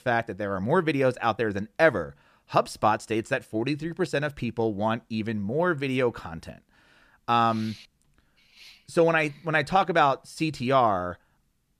fact that there are more videos out there than ever. HubSpot states that forty-three percent of people want even more video content. Um, so when I when I talk about CTR,